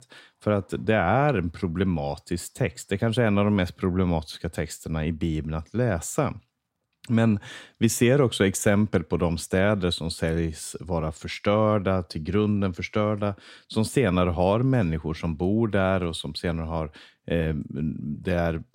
För att det är en problematisk text. Det kanske är en av de mest problematiska texterna i Bibeln att läsa. Men vi ser också exempel på de städer som sägs vara förstörda, till grunden förstörda. Som senare har människor som bor där och som senare har... Eh, det är